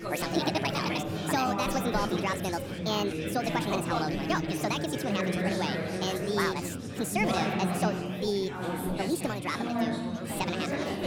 or something and get the brake calipers from so there. that's what's involved in the drop spindles and so the question then is how low do you want to go because so that gives you two and a half inches right away and the wow, that's conservative as so the the least amount of drop i'm going to do is seven and a half in the